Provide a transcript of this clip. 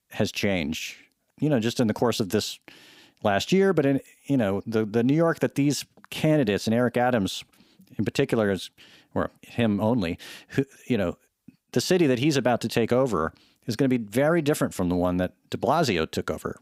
has changed? You know, just in the course of this last year, but in – you know, the the New York that these candidates and Eric Adams in particular is well, – or him only. Who, you know, the city that he's about to take over – is going to be very different from the one that de blasio took over